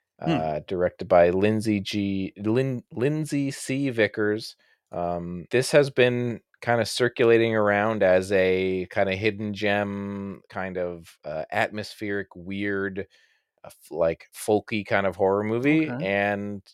uh, directed by Lindsay G. Lin- Lindsay C. Vickers. Um, this has been. Kind of circulating around as a kind of hidden gem, kind of uh, atmospheric, weird, like folky kind of horror movie. Okay. And